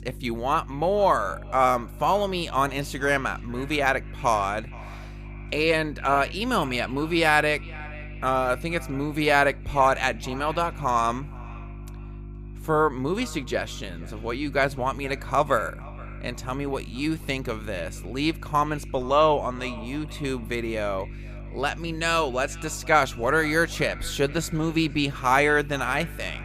if you want more um, follow me on instagram at movie pod and uh, email me at movie addict uh, i think it's movie pod at gmail.com for movie suggestions of what you guys want me to cover and tell me what you think of this. Leave comments below on the YouTube video. Let me know. Let's discuss what are your chips? Should this movie be higher than I